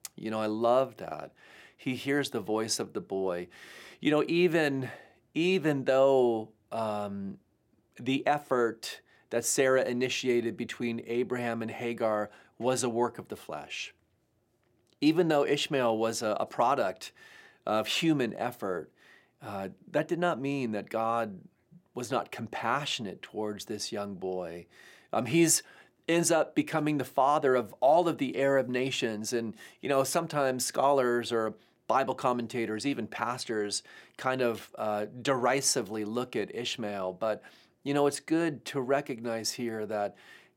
You know, I love that. He hears the voice of the boy. You know, even, even though um, the effort that Sarah initiated between Abraham and Hagar was a work of the flesh, even though Ishmael was a, a product of human effort, uh, that did not mean that God was not compassionate towards this young boy. Um, he's ends up becoming the father of all of the Arab nations. And, you know, sometimes scholars or Bible commentators, even pastors, kind of uh, derisively look at Ishmael. But, you know, it's good to recognize here that